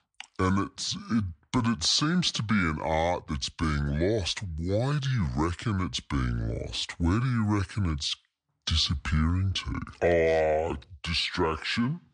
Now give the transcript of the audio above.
And it's it, but it seems to be an art that's being lost. Why do you reckon it's being lost? Where do you reckon it's disappearing to? Ah, uh, distraction.